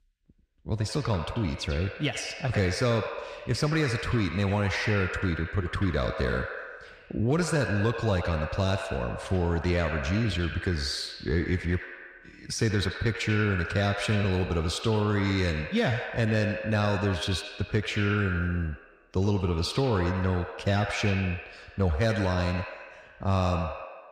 well, they still call them tweets, right? Yes. Okay. okay, so if somebody has a tweet and they want to share a tweet or put a tweet out there, what does that look like on the platform for the average user? Because if you're say there's a picture and a caption and a little bit of a story and yeah. and then now there's just the picture and the little bit of a story, no caption, no headline.